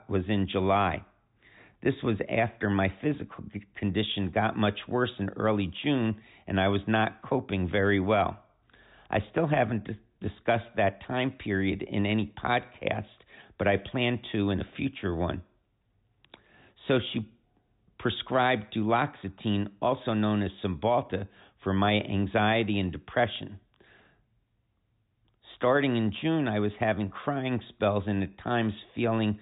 was in July. This was after my physical condition got much worse in early June, and I was not coping very well. I still haven't d- discussed that time period in any podcast, but I plan to in a future one. So she prescribed Duloxetine, also known as Cymbalta, for my anxiety and depression. Starting in June, I was having crying spells and at times feeling